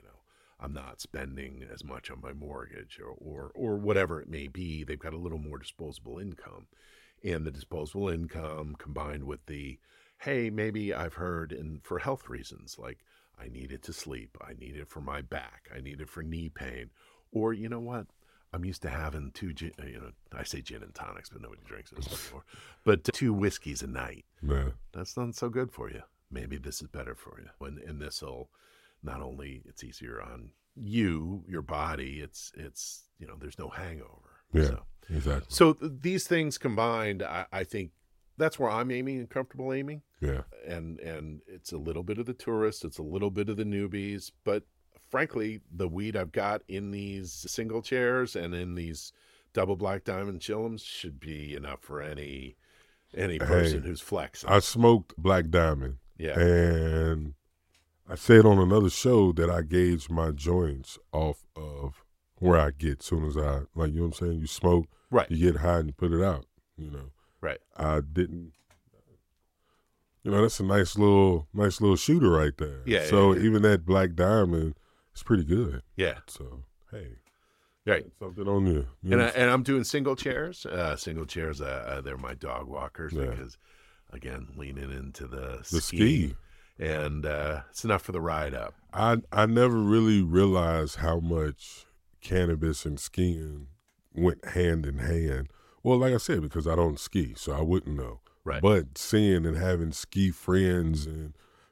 know, I'm not spending as much on my mortgage or, or or whatever it may be. They've got a little more disposable income. And the disposable income combined with the hey, maybe I've heard in for health reasons like I need it to sleep. I need it for my back. I need it for knee pain. Or you know what? I'm used to having two, gin, you know, I say gin and tonics, but nobody drinks this anymore. But two whiskeys a night—that's yeah. not so good for you. Maybe this is better for you. When and, and this will not only it's easier on you, your body. It's it's you know, there's no hangover. Yeah, so, exactly. So these things combined, I, I think that's where I'm aiming and comfortable aiming. Yeah, and and it's a little bit of the tourists. It's a little bit of the newbies, but. Frankly, the weed I've got in these single chairs and in these double black diamond chillums should be enough for any any person hey, who's flexing. I smoked black diamond. Yeah. And I said on another show that I gauge my joints off of where yeah. I get as soon as I, like, you know what I'm saying? You smoke, right. you get high, and you put it out, you know? Right. I didn't, you know, that's a nice little, nice little shooter right there. Yeah. So even that black diamond... It's Pretty good, yeah. So, hey, right something on you, you and, I, something? and I'm doing single chairs. Uh, single chairs, uh, they're my dog walkers yeah. because again, leaning into the, the ski. ski, and uh, it's enough for the ride up. I I never really realized how much cannabis and skiing went hand in hand. Well, like I said, because I don't ski, so I wouldn't know, right? But seeing and having ski friends and